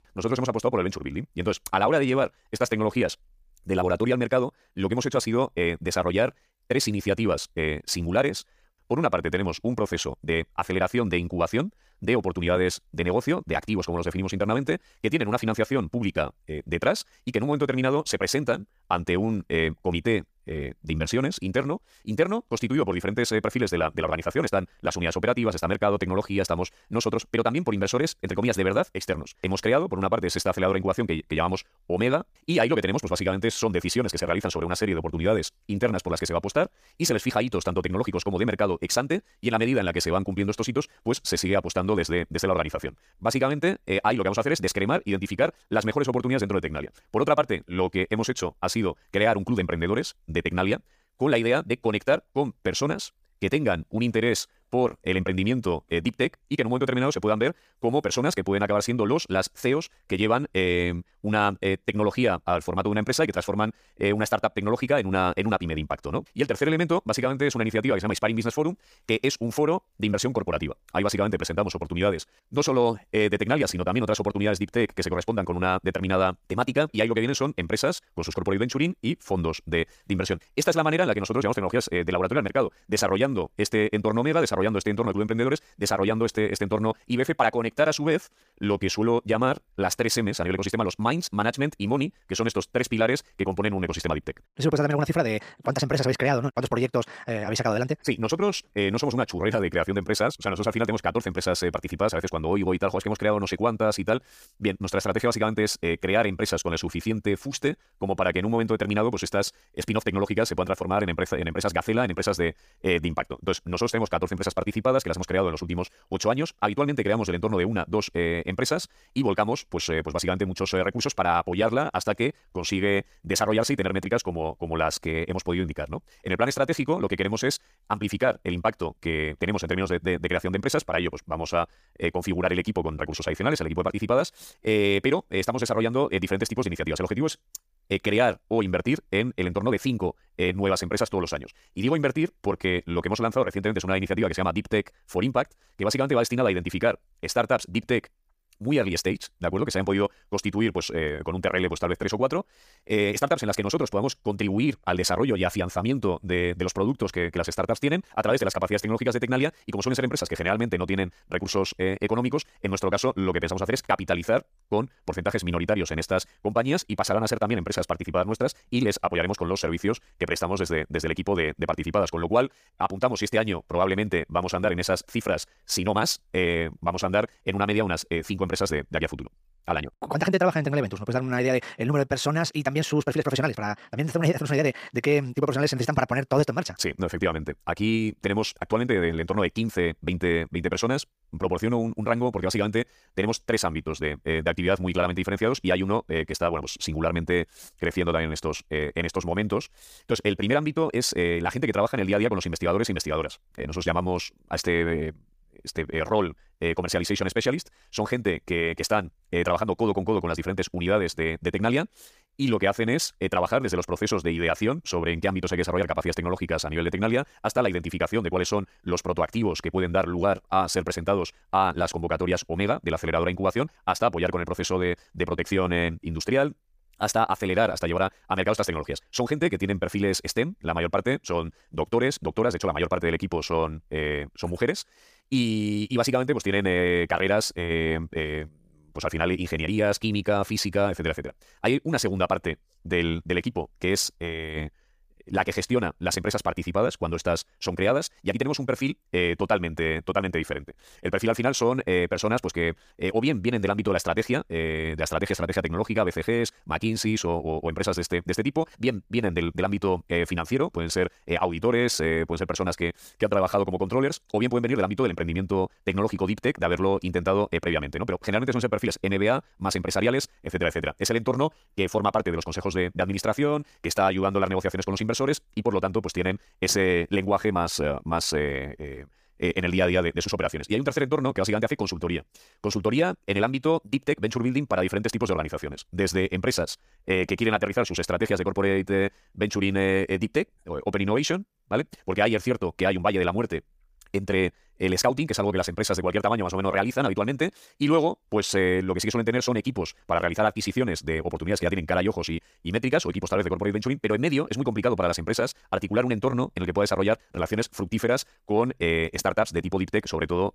Nosotros hemos apostado por el venture building. Y entonces, a la hora de llevar estas tecnologías de laboratorio al mercado lo que hemos hecho ha sido eh, desarrollar tres iniciativas eh, singulares. Por una parte, tenemos un proceso de aceleración de incubación de oportunidades de negocio, de activos como los definimos internamente, que tienen una financiación pública eh, detrás y que en un momento determinado se presentan ante un eh, comité. Eh, de inversiones interno, interno constituido por diferentes eh, perfiles de la, de la organización, están las unidades operativas, está mercado, tecnología, estamos nosotros, pero también por inversores, entre comillas, de verdad externos. Hemos creado, por una parte, es esta aceleradora incubación que, que llamamos Omega, y ahí lo que tenemos, pues básicamente son decisiones que se realizan sobre una serie de oportunidades internas por las que se va a apostar y se les fija hitos tanto tecnológicos como de mercado ex-ante, y en la medida en la que se van cumpliendo estos hitos, pues se sigue apostando desde, desde la organización. Básicamente, eh, ahí lo que vamos a hacer es descremar, identificar las mejores oportunidades dentro de Tecnalia. Por otra parte, lo que hemos hecho ha sido crear un club de emprendedores de Tecnalia con la idea de conectar con personas que tengan un interés por el emprendimiento eh, deep tech y que en un momento determinado se puedan ver como personas que pueden acabar siendo los, las CEOs que llevan eh, una eh, tecnología al formato de una empresa y que transforman eh, una startup tecnológica en una, en una pyme de impacto. ¿no? Y el tercer elemento, básicamente, es una iniciativa que se llama Sparring Business Forum, que es un foro de inversión corporativa. Ahí básicamente presentamos oportunidades no solo eh, de Tecnalia, sino también otras oportunidades Deep Tech que se correspondan con una determinada temática. Y ahí lo que vienen son empresas con sus corporate venturing y fondos de, de inversión. Esta es la manera en la que nosotros llevamos tecnologías de laboratorio al mercado, desarrollando este entorno mega, desarrollando este entorno de club de emprendedores, desarrollando este, este entorno IBF para conectar a su vez lo que suelo llamar las tres M's a nivel ecosistema, los Minds, Management y Money, que son estos tres pilares que componen un ecosistema Deep Tech. No sé si me puedes dar también alguna cifra de cuántas empresas habéis creado, ¿no? ¿Cuántos proyectos eh, habéis sacado adelante? Sí, nosotros eh, no somos una churrera de creación de empresas. O sea, nosotros al final tenemos 14 empresas eh, participadas. A veces cuando oigo y tal, joder, es que hemos creado no sé cuántas y tal. Bien, nuestra estrategia básicamente es eh, crear empresas con el suficiente fuste como para que en un momento determinado, pues estas spin-off tecnológicas se puedan transformar en, empresa, en empresas gacela, en empresas de, eh, de impacto. Entonces, nosotros tenemos 14 empresas participadas que las hemos creado en los últimos 8 años. Habitualmente creamos el entorno de una, dos eh, empresas y volcamos, pues, eh, pues básicamente muchos eh, recursos para apoyarla hasta que consigue... Desarrollarse y tener métricas como, como las que hemos podido indicar. ¿no? En el plan estratégico, lo que queremos es amplificar el impacto que tenemos en términos de, de, de creación de empresas. Para ello, pues vamos a eh, configurar el equipo con recursos adicionales, el equipo de participadas. Eh, pero eh, estamos desarrollando eh, diferentes tipos de iniciativas. El objetivo es eh, crear o invertir en el entorno de cinco. Eh, nuevas empresas todos los años. Y digo invertir. Porque lo que hemos lanzado recientemente es una iniciativa que se llama Deep Tech for Impact. que básicamente va destinada a identificar startups Deep Tech muy early stage. de acuerdo. que se hayan podido constituir pues. eh, con un TRL, pues tal vez tres o cuatro. Eh, startups en las que nosotros podamos contribuir al desarrollo y afianzamiento de, de los productos que, que las startups tienen a través de las capacidades tecnológicas de Tecnalia. Y como suelen ser empresas que generalmente no tienen recursos eh, económicos, en nuestro caso lo que pensamos hacer es capitalizar con porcentajes minoritarios en estas compañías y pasarán a ser también empresas participadas nuestras y les apoyaremos con los servicios que prestamos desde, desde el equipo de, de participadas, con lo cual apuntamos y si este año probablemente vamos a andar en esas cifras, si no más, eh, vamos a andar en una media unas eh, cinco empresas de, de aquí a futuro. Al año. ¿Cuánta gente trabaja en Tecnal Eventos? ¿Nos puedes dar una idea de el número de personas y también sus perfiles profesionales? Para también hacernos una, una idea de, de qué tipo de profesionales se necesitan para poner todo esto en marcha. Sí, no, efectivamente. Aquí tenemos actualmente en el entorno de 15, 20, 20 personas. Proporciono un, un rango, porque básicamente. Tenemos tres ámbitos de, eh, de actividad muy claramente diferenciados, y hay uno eh, que está bueno, pues singularmente creciendo también en estos, eh, en estos momentos. Entonces, el primer ámbito es eh, la gente que trabaja en el día a día con los investigadores e investigadoras. Eh, nosotros llamamos a este, este eh, rol eh, Commercialization Specialist. Son gente que, que están. Eh, trabajando codo con codo con las diferentes unidades de, de Tecnalia, y lo que hacen es eh, trabajar desde los procesos de ideación sobre en qué ámbitos hay que desarrollar capacidades tecnológicas a nivel de Tecnalia hasta la identificación de cuáles son los protoactivos que pueden dar lugar a ser presentados a las convocatorias Omega de la aceleradora de incubación hasta apoyar con el proceso de, de protección eh, industrial, hasta acelerar, hasta llevar a, a mercado estas tecnologías. Son gente que tienen perfiles STEM, la mayor parte son doctores, doctoras, de hecho la mayor parte del equipo son, eh, son mujeres, y, y básicamente pues, tienen eh, carreras... Eh, eh, pues al final ingenierías, química, física, etcétera, etcétera. Hay una segunda parte del, del equipo que es eh, la que gestiona las empresas participadas cuando estas son creadas y aquí tenemos un perfil eh, totalmente, totalmente diferente. El perfil al final son eh, personas pues que... Eh, o bien vienen del ámbito de la estrategia, eh, de la estrategia, estrategia tecnológica, BCGs, McKinsey's o, o, o empresas de este, de este tipo. Bien vienen del, del ámbito eh, financiero, pueden ser eh, auditores, eh, pueden ser personas que, que han trabajado como controllers. O bien pueden venir del ámbito del emprendimiento tecnológico Deep Tech, de haberlo intentado eh, previamente. ¿no? Pero generalmente suelen ser perfiles MBA. Más empresariales, etcétera, etcétera. Es el entorno que forma parte de los consejos de de administración, que está ayudando en las negociaciones con los inversores y por lo tanto, pues tienen ese lenguaje más más, eh, eh, eh, en el día a día de, de sus operaciones. Y hay un tercer entorno que básicamente hace consultoría. Consultoría. En el ámbito Deep Tech, Venture Building, para diferentes tipos de organizaciones. Desde empresas eh, que quieren aterrizar sus estrategias de Corporate eh, Venturing eh, Deep Tech, Open Innovation. ¿Vale? Porque hay el cierto que hay un valle de la muerte entre el Scouting, que es algo que las empresas de cualquier tamaño, más o menos, realizan habitualmente. Y luego, pues. Eh, lo que sí que suelen tener son equipos. Para realizar adquisiciones de oportunidades que ya tienen cara y ojos y, y métricas, o equipos tal vez de corporate venturing, pero en medio es muy complicado para las empresas articular un entorno en el que pueda desarrollar relaciones fructíferas con eh, startups de tipo deep tech, sobre todo